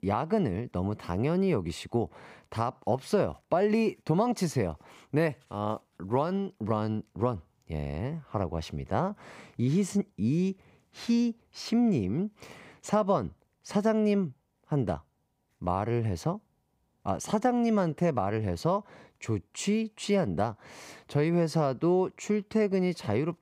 야근을 너무 당연히 여기시고 답 없어요 빨리 도망치세요 네런런런예 어, run, run, run. 하라고 하십니다 이희심님 (4번) 사장님 한다 말을 해서 아 사장님한테 말을 해서 조치 취한다 저희 회사도 출퇴근이